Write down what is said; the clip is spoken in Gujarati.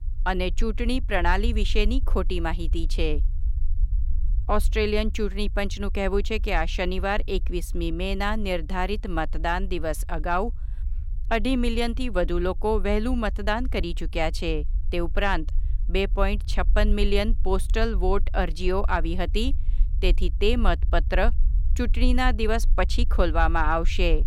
અને ચૂંટણી પ્રણાલી વિશેની ખોટી માહિતી છે ઓસ્ટ્રેલિયન ચૂંટણી પંચનું કહેવું છે કે આ શનિવાર એકવીસમી મેના નિર્ધારિત મતદાન દિવસ અગાઉ અઢી મિલિયનથી વધુ લોકો વહેલું મતદાન કરી ચૂક્યા છે તે ઉપરાંત બે પોઇન્ટ છપ્પન મિલિયન પોસ્ટલ વોટ અરજીઓ આવી હતી તેથી તે મતપત્ર ચૂંટણીના દિવસ પછી ખોલવામાં આવશે